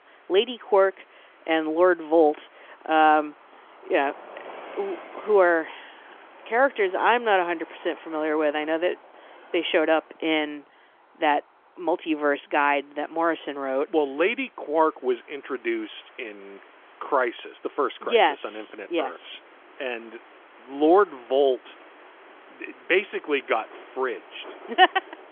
lady quark and lord volt um, yeah, w- who are characters i'm not 100% familiar with i know that they showed up in that multiverse guide that morrison wrote well lady quark was introduced in crisis the first crisis yes, on infinite yes. earths and Lord Volt basically got fridged.